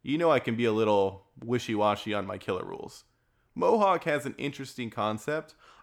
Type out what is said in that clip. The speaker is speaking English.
you know I can be a little wishy washy on my killer rules. Mohawk has an interesting concept.